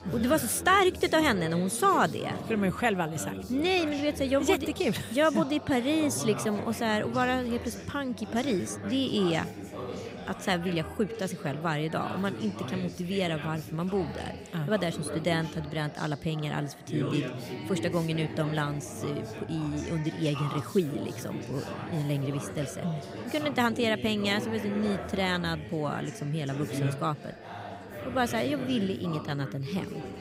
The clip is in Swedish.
Och det var så starkt av henne när hon sa det. Det skulle man ju själv aldrig sagt. Nej, men du vet, jag, bodde, jag bodde i Paris liksom och så här, och vara helt plötsligt punk i Paris, det är... Att så vilja skjuta sig själv varje dag. Och man inte kan motivera varför man bor där. Ja. Jag var där som student, hade bränt alla pengar alldeles för tidigt. Första gången utomlands i, under egen regi. Liksom på, I en längre vistelse. Mm. Och kunde inte hantera pengar. Så var jag så nytränad på liksom hela vuxenskapet. Och bara så här, jag ville inget annat än hem.